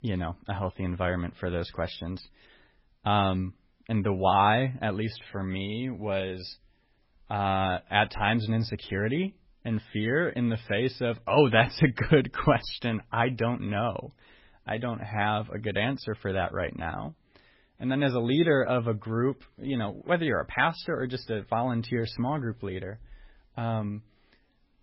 you know a healthy environment for those questions um, and the why at least for me was uh, at times an insecurity and fear in the face of oh that's a good question I don't know I don't have a good answer for that right now and then as a leader of a group you know whether you're a pastor or just a volunteer small group leader um,